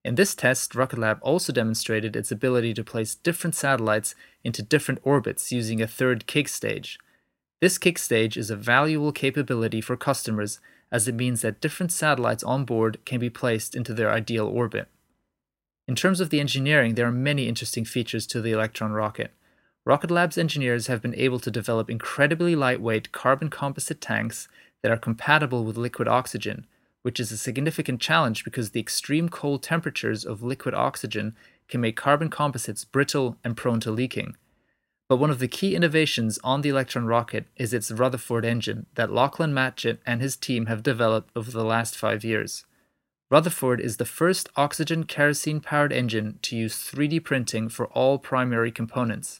In this test, Rocket Lab also demonstrated its ability to place different satellites into different orbits using a third kick stage. This kick stage is a valuable capability for customers as it means that different satellites on board can be placed into their ideal orbit. In terms of the engineering, there are many interesting features to the Electron rocket. Rocket Lab's engineers have been able to develop incredibly lightweight carbon composite tanks. That are compatible with liquid oxygen, which is a significant challenge because the extreme cold temperatures of liquid oxygen can make carbon composites brittle and prone to leaking. But one of the key innovations on the Electron rocket is its Rutherford engine that Lachlan Matchett and his team have developed over the last five years. Rutherford is the first oxygen kerosene powered engine to use 3D printing for all primary components,